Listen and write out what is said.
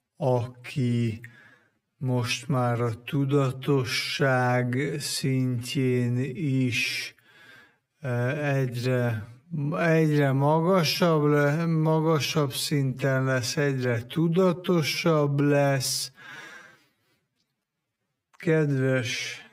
aki most már a tudatosság szintjén is egyre, egyre magasabb, magasabb szinten lesz, egyre tudatosabb lesz, Kedves